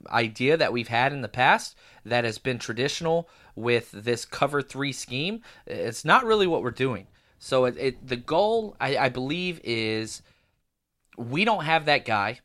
idea that we've had in the past, that has been traditional with this cover three scheme, it's not really what we're doing. So it, it, the goal, I, I believe, is we don't have that guy,